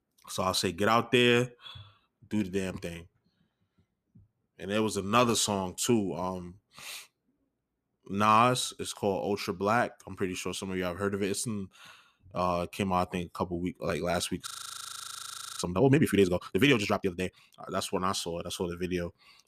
So I'll say, get out there, do the damn thing. And there was another song too. Um Nas, it's called Ultra Black. I'm pretty sure some of you have heard of it. It's in, uh came out, I think, a couple of weeks like last week, something oh, maybe a few days ago. The video just dropped the other day. That's when I saw it. I saw the video.